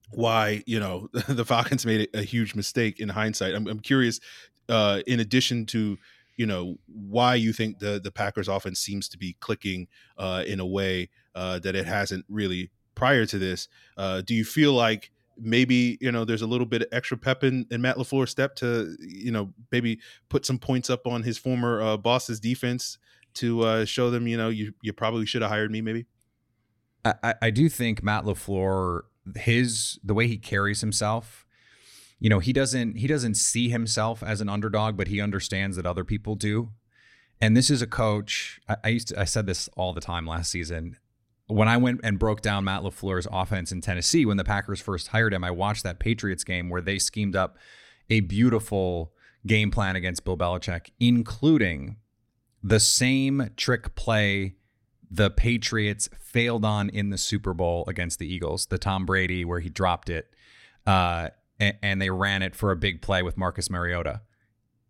why you know the Falcons made a huge mistake in hindsight. I'm, I'm curious, uh, in addition to you know why you think the the Packers' offense seems to be clicking uh, in a way uh, that it hasn't really prior to this. Uh, do you feel like? Maybe, you know, there's a little bit of extra pep in, in Matt LaFleur's step to, you know, maybe put some points up on his former uh boss's defense to uh show them, you know, you you probably should have hired me, maybe. I, I do think Matt LaFleur his the way he carries himself, you know, he doesn't he doesn't see himself as an underdog, but he understands that other people do. And this is a coach, I, I used to, I said this all the time last season. When I went and broke down Matt LaFleur's offense in Tennessee when the Packers first hired him, I watched that Patriots game where they schemed up a beautiful game plan against Bill Belichick, including the same trick play the Patriots failed on in the Super Bowl against the Eagles, the Tom Brady where he dropped it uh, and they ran it for a big play with Marcus Mariota.